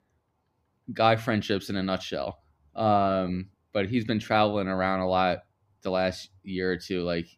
guy friendships in a nutshell. Um, but he's been traveling around a lot the last year or two like